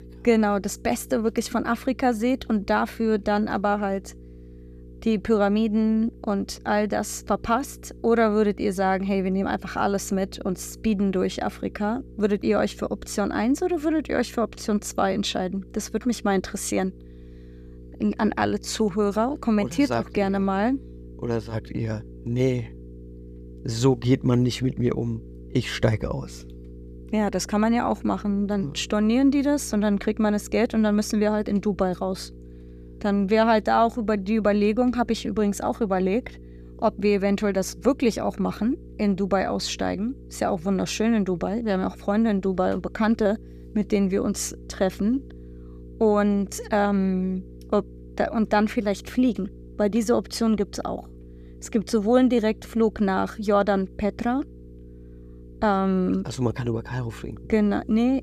Genau, das Beste wirklich von Afrika seht und dafür dann aber halt die Pyramiden und all das verpasst? Oder würdet ihr sagen, hey, wir nehmen einfach alles mit und speeden durch Afrika? Würdet ihr euch für Option 1 oder würdet ihr euch für Option 2 entscheiden? Das würde mich mal interessieren. An alle Zuhörer, kommentiert auch gerne ihr, mal. Oder sagt ihr, nee, so geht man nicht mit mir um, ich steige aus. Ja, das kann man ja auch machen. Dann stornieren die das und dann kriegt man das Geld und dann müssen wir halt in Dubai raus. Dann wäre halt auch über die Überlegung, habe ich übrigens auch überlegt, ob wir eventuell das wirklich auch machen, in Dubai aussteigen. Ist ja auch wunderschön in Dubai. Wir haben auch Freunde in Dubai und Bekannte, mit denen wir uns treffen. Und, ähm, ob, und dann vielleicht fliegen. Weil diese Option gibt es auch. Es gibt sowohl einen Direktflug nach Jordan-Petra. Ähm, also man kann über Kairo fliegen? Genau, nee.